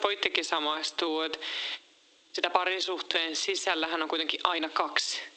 itsekin samaistua, että sitä parisuhteen sisällähän on kuitenkin aina kaksi